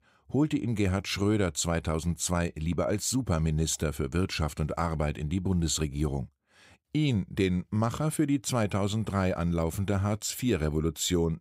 holte ihn Gerhard Schröder 2002 lieber als Superminister für Wirtschaft und Arbeit in die Bundesregierung. Ihn, den Macher für die 2003 anlaufende Hartz-IV-Revolution,